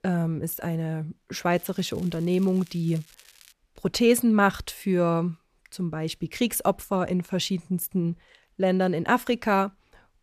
ist eine schweizerische Unternehmung, die Prothesen macht für zum Beispiel Kriegsopfer in verschiedensten Ländern in Afrika.